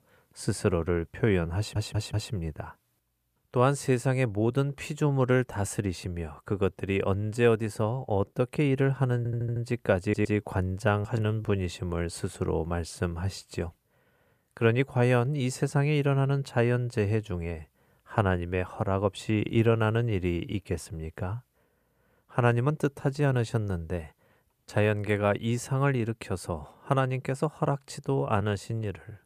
스스로를 표현하십니다. 또한 세상의 모든 피조물을 다스리시며 그것들이 언제 어디서 어떻게 일을 하는지까지 관장하는 분이심을 스스로 말씀하시죠. 그러니 과연 이 세상에 일어나는 자연재해 중에 하나님의 허락 없이 일어나는 일이 있겠습니까? 하나님은 뜻하지 않으셨는데 자연계가 이상을 일으켜서 하나님께서 허락치도 않으신 일을